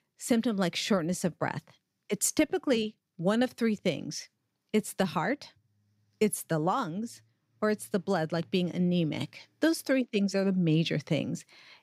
symptom like shortness of breath, it's typically one of three things it's the heart, it's the lungs, or it's the blood, like being anemic. Those three things are the major things.